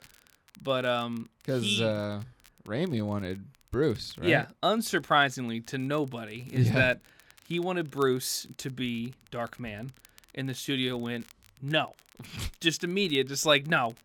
But because um, uh Raimi wanted Bruce, right? Yeah. Unsurprisingly to nobody is yeah. that he wanted Bruce to be Dark Man and the studio went no just immediate, just like no.